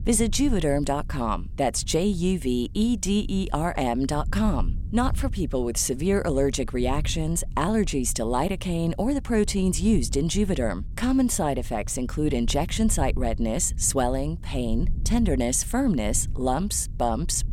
visit juvederm.com. That's J U V E D E R M.com. Not for people with severe allergic reactions, allergies to lidocaine, or the proteins used in juvederm. Common side effects include injection site redness, swelling, pain, tenderness, firmness, lumps, bumps,